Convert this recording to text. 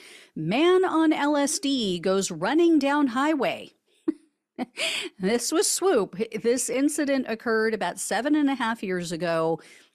man on LSD goes running down highway. this was Swoop. This incident occurred about seven and a half years ago.